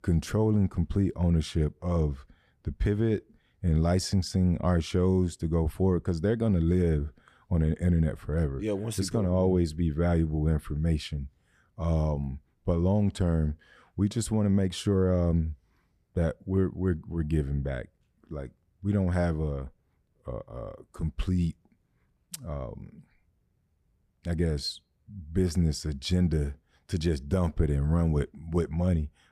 controlling complete ownership of the pivot and licensing our shows to go forward because they're gonna live on the internet forever. Yeah, it's gonna done? always be valuable information. Um, but long term, we just want to make sure um, that we we're, we're we're giving back. Like we don't have a, a, a complete. Um, i guess business agenda to just dump it and run with, with money.